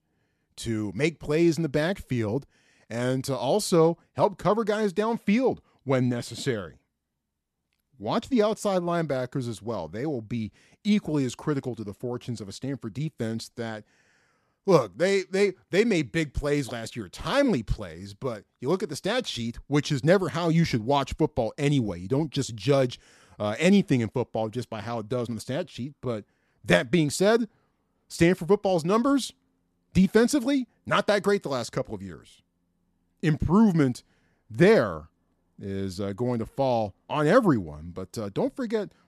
to make plays in the backfield? And to also help cover guys downfield when necessary. Watch the outside linebackers as well. They will be equally as critical to the fortunes of a Stanford defense that, look, they, they, they made big plays last year, timely plays. But you look at the stat sheet, which is never how you should watch football anyway. You don't just judge uh, anything in football just by how it does on the stat sheet. But that being said, Stanford football's numbers, defensively, not that great the last couple of years. Improvement there is uh, going to fall on everyone, but uh, don't forget